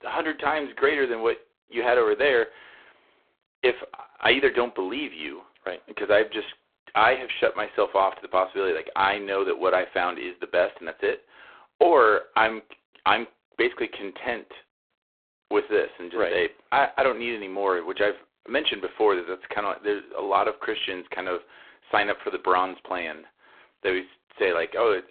a hundred times greater than what you had over there if i either don't believe you right because i've just i have shut myself off to the possibility like i know that what i found is the best and that's it or i'm i'm basically content with this and just right. say I, I don't need any more which i've mentioned before that that's kind of there's a lot of christians kind of sign up for the bronze plan that we say like, oh, it,